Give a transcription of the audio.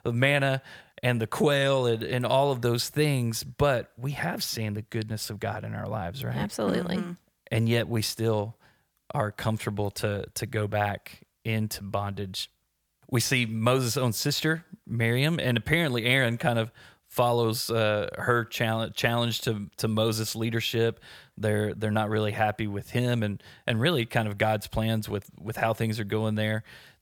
manna and the quail and, and all of those things, but we have seen the goodness of God in our lives, right? Absolutely. Mm-hmm. And yet we still are comfortable to to go back into bondage. We see Moses' own sister Miriam, and apparently Aaron kind of follows uh, her challenge, challenge to, to Moses' leadership. They're they're not really happy with him, and and really kind of God's plans with with how things are going there.